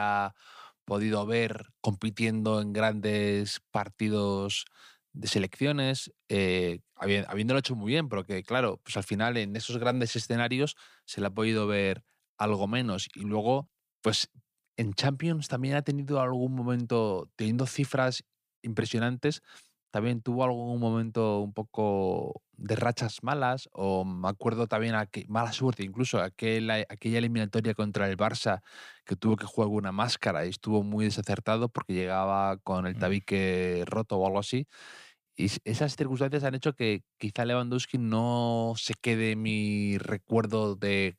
podido ver compitiendo en grandes partidos de selecciones, eh, habiéndolo hecho muy bien, porque claro, pues al final en esos grandes escenarios se le ha podido ver algo menos. Y luego, pues en Champions también ha tenido algún momento, teniendo cifras impresionantes, también tuvo algún momento un poco... De rachas malas, o me acuerdo también a que mala suerte, incluso aquel, aquella eliminatoria contra el Barça que tuvo que jugar una máscara y estuvo muy desacertado porque llegaba con el tabique roto o algo así. Y esas circunstancias han hecho que quizá Lewandowski no se quede mi recuerdo de